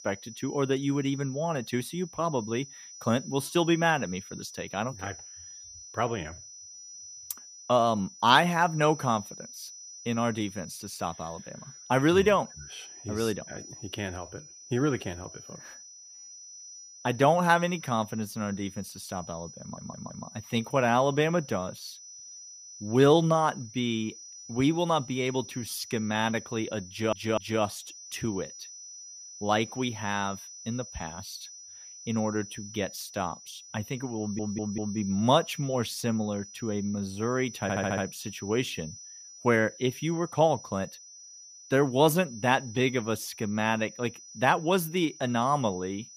it to or that you would even want it to, so you probably Clint will still be mad at me for this take. I don't think probably am. Um I have no confidence in our defense to stop Alabama. I really, oh don't. I really don't. I really don't. He can't help it. He really can't help it, folks. I don't have any confidence in our defense to stop Alabama. I think what Alabama does will not be, we will not be able to schematically adjust to it like we have in the past in order to get stops. I think it will be much more similar to a Missouri type situation where, if you recall, Clint. There wasn't that big of a schematic. Like that was the anomaly